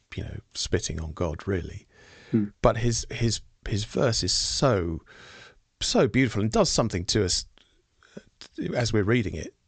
you know, spitting on God, really. Hmm. But his, his, his verse is so, so beautiful and does something to us as we're reading it